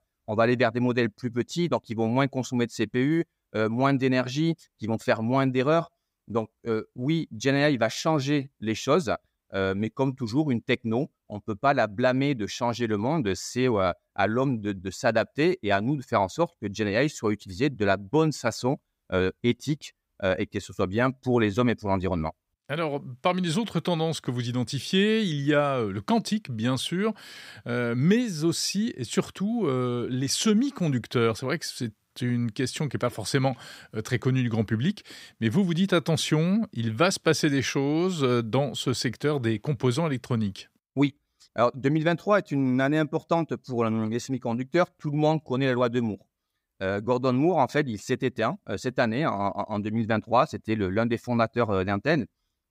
on va aller vers des modèles plus petits donc ils vont moins consommer de CPU euh, moins d'énergie, qui vont faire moins d'erreurs. Donc, euh, oui, Gen.A.I. va changer les choses, euh, mais comme toujours, une techno, on ne peut pas la blâmer de changer le monde. C'est euh, à l'homme de, de s'adapter et à nous de faire en sorte que Gen.A.I. soit utilisé de la bonne façon, euh, éthique euh, et que ce soit bien pour les hommes et pour l'environnement. Alors, parmi les autres tendances que vous identifiez, il y a le quantique, bien sûr, euh, mais aussi et surtout euh, les semi-conducteurs. C'est vrai que c'est c'est une question qui n'est pas forcément euh, très connue du grand public. Mais vous, vous dites attention, il va se passer des choses euh, dans ce secteur des composants électroniques. Oui. Alors, 2023 est une année importante pour euh, les semi-conducteurs. Tout le monde connaît la loi de Moore. Euh, Gordon Moore, en fait, il s'est éteint euh, cette année, en, en 2023. C'était le, l'un des fondateurs euh, d'Antenne.